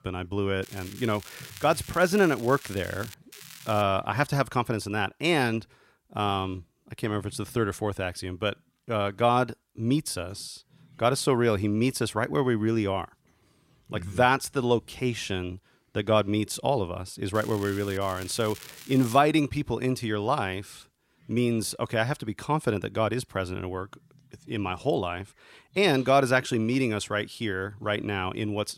and I blew it. And you know, God's present and at work there. Uh, I have to have confidence in that. And um, I can't remember if it's the third or fourth axiom, but uh, God meets us. God is so real; He meets us right where we really are. Like, that's the location that God meets all of us, is right where we really are. And so, inviting people into your life means okay, I have to be confident that God is present at work in my whole life. And God is actually meeting us right here, right now, in what's